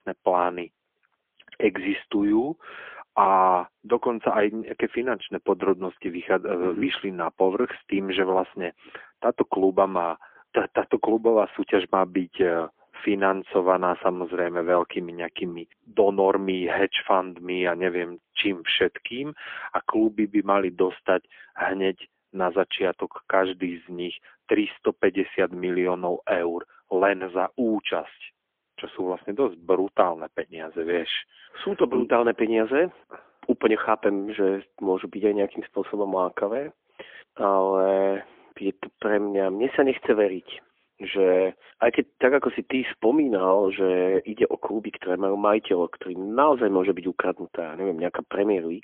plány existujú a dokonca aj nejaké finančné podrobnosti vyšli mm-hmm. na povrch s tým, že vlastne táto kluba má, tá, táto klubová súťaž má byť financovaná samozrejme veľkými nejakými donormi, hedge fundmi a ja neviem čím všetkým a kluby by mali dostať hneď na začiatok každých z nich 350 miliónov eur len za účasť, čo sú vlastne dosť brutálne peniaze, vieš. Sú to brutálne peniaze, úplne chápem, že môžu byť aj nejakým spôsobom lákavé, ale je to pre mňa, mne sa nechce veriť že aj keď tak ako si ty spomínal, že ide o kluby, ktoré majú majiteľov, ktorým naozaj môže byť ukradnutá, neviem, nejaká Premier